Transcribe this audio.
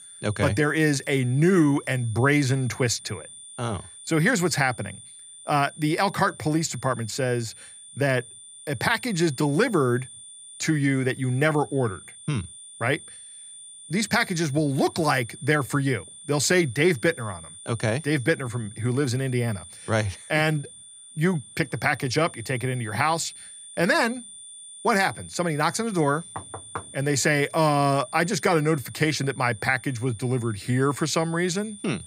okay? But there is a new and brazen twist to it. Oh, so here's what's happening: uh, the Elkhart Police Department says that a package is delivered to you that you never ordered. Hmm. Right? These packages will look like they're for you. They'll say Dave Bittner on them. Okay. Dave Bittner from who lives in Indiana. Right. And you pick the package up. You take it into your house and then what happens somebody knocks on the door and they say uh, i just got a notification that my package was delivered here for some reason hmm.